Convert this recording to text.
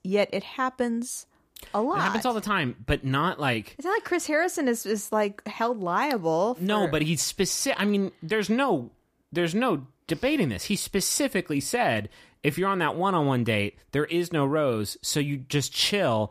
yet it happens a lot it happens all the time but not like it's not like chris harrison is, is like held liable for... no but he's specific i mean there's no there's no debating this he specifically said if you're on that one-on-one date there is no rose so you just chill